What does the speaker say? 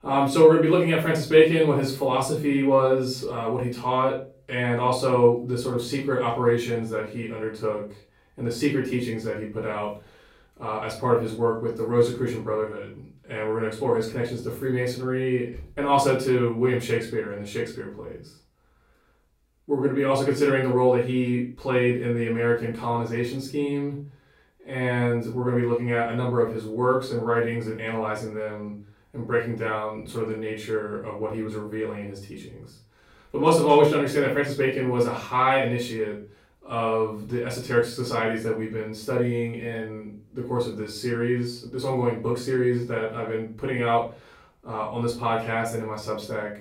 Um, so, we're going to be looking at Francis Bacon, what his philosophy was, uh, what he taught, and also the sort of secret operations that he undertook and the secret teachings that he put out uh, as part of his work with the Rosicrucian Brotherhood. And we're going to explore his connections to Freemasonry and also to William Shakespeare and the Shakespeare plays. We're going to be also considering the role that he played in the American colonization scheme. And we're going to be looking at a number of his works and writings and analyzing them and breaking down sort of the nature of what he was revealing in his teachings. But most of all, we should understand that Francis Bacon was a high initiate of the esoteric societies that we've been studying in the course of this series, this ongoing book series that I've been putting out uh, on this podcast and in my Substack.